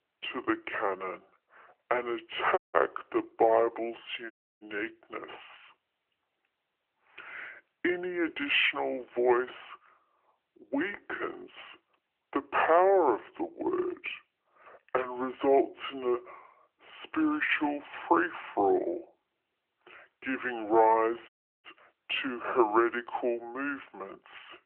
to the canon and attack the Bible's uniqueness. Any additional voice, Weakens the power of the word and results in a spiritual free for all, giving rise to heretical movements